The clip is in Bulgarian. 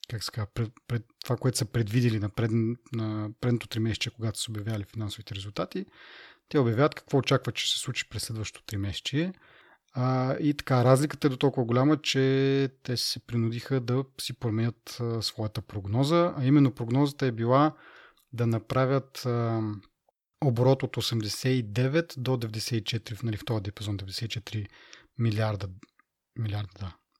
как скажа, пред, пред това, което са предвидели на, пред, на предното 3 месече, когато са обявявали финансовите резултати, те обявяват какво очаква, че се случи през следващото 3 месече. А, и така, разликата е до толкова голяма, че те се принудиха да си променят своята прогноза, а именно прогнозата е била да направят. А, оборот от 89 до 94, нали в този диапазон, 94 милиарда, милиарда, да,